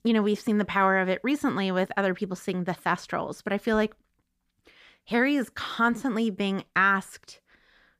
You know, we've seen the power of it recently with other people seeing the Thestrals. But I feel like Harry is constantly being asked